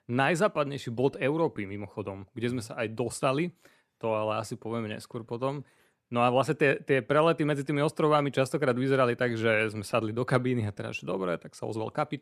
najzápadnejší bod Európy mimochodom kde sme sa aj dostali to ale asi povieme neskôr potom no a vlastne tie, tie prelety medzi tými ostrovami častokrát vyzerali tak, že sme sadli do kabíny a teraz, že dobre, tak sa ozval